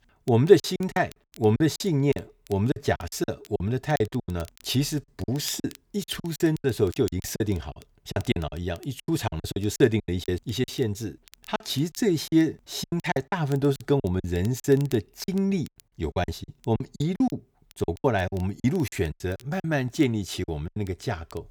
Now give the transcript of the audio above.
我们的心态。我们的信念、我们的假设、我们的态度呢？其实不是一出生的时候就已经设定好，像电脑一样，一出场的时候就设定了一些一些限制。它其实这些心态大部分都是跟我们人生的经历有关系。我们一路走过来，我们一路选择，慢慢建立起我们的那个架构